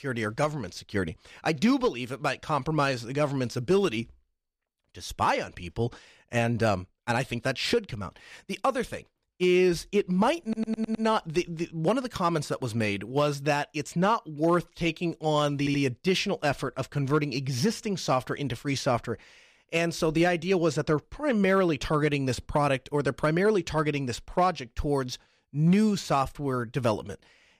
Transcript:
or government security. I do believe it might compromise the government's ability to spy on people and um and i think that should come out the other thing is it might not the, the one of the comments that was made was that it's not worth taking on the additional effort of converting existing software into free software and so the idea was that they're primarily targeting this product or they're primarily targeting this project towards new software development